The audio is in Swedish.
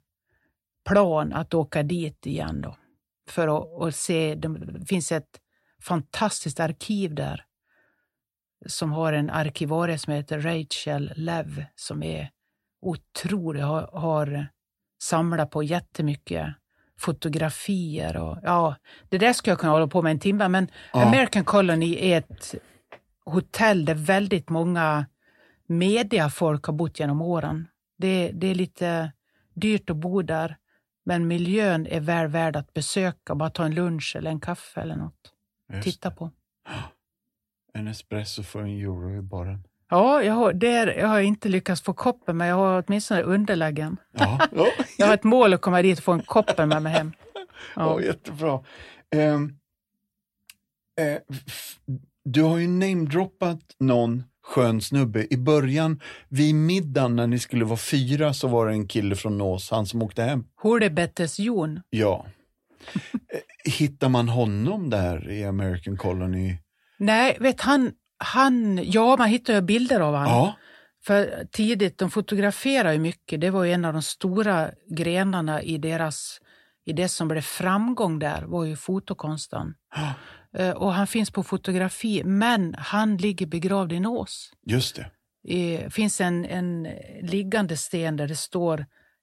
plan att åka dit igen då. För att, att se. Det finns ett fantastiskt arkiv där som har en arkivarie som heter Rachel Lev som är otrolig, har, har samlat på jättemycket fotografier och ja, det där skulle jag kunna hålla på med en timme, men ja. American Colony är ett hotell där väldigt många mediafolk har bott genom åren. Det, det är lite dyrt att bo där, men miljön är väl värd att besöka och bara ta en lunch eller en kaffe eller något. Just Titta det. på. En espresso för en euro i bara... Ja, jag har, det är, jag har inte lyckats få koppen, men jag har åtminstone underlaggen. ja Jag har ett mål att komma dit och få en kopp med mig hem. ja, oh, Jättebra. Um, uh, f- du har ju namedroppat någon skön snubbe. I början, vid middagen när ni skulle vara fyra, så var det en kille från Nås, han som åkte hem. Hulibaites-Jon. Ja. hittar man honom där i American Colony? Nej, vet han han, ja man hittar ju bilder av honom. Ja. För tidigt, de fotograferar ju mycket, det var ju en av de stora grenarna i deras, i det som blev framgång där var ju fotokonsten. Och han finns på fotografi, men han ligger begravd i Nås. Just det. Det finns en, en liggande sten där det står,